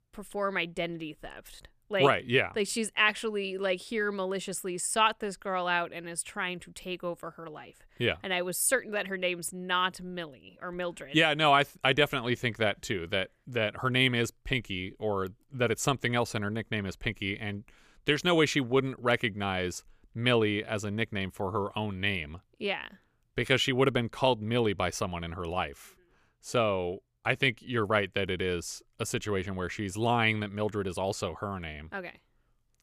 Perform identity theft, like, right? Yeah, like she's actually like here maliciously sought this girl out and is trying to take over her life. Yeah, and I was certain that her name's not Millie or Mildred. Yeah, no, I th- I definitely think that too. That that her name is Pinky, or that it's something else, and her nickname is Pinky. And there's no way she wouldn't recognize Millie as a nickname for her own name. Yeah, because she would have been called Millie by someone in her life. So. I think you're right that it is a situation where she's lying that Mildred is also her name. okay.